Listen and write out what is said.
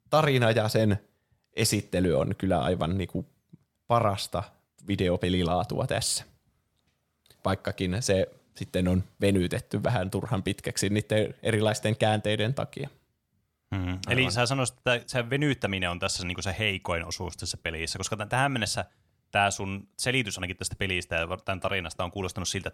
tarina ja sen esittely on kyllä aivan niinku, parasta videopelilaatua tässä. Vaikkakin se sitten on venytetty vähän turhan pitkäksi niiden erilaisten käänteiden takia. Hmm, eli on. sä sanoisit, että sen venyttäminen on tässä niin se heikoin osuus tässä pelissä, koska tämän, tähän mennessä tämä sun selitys ainakin tästä pelistä ja tämän tarinasta on kuulostanut siltä,